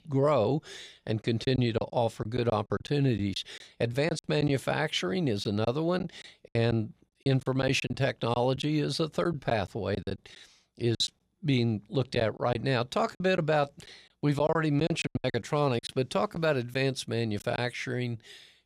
grow and continue to offer good opportunities. Advanced manufacturing is another one, and information technology is a third pathway that is being looked at right now. Talk a bit about. We've already mentioned mechatronics, but talk about advanced manufacturing,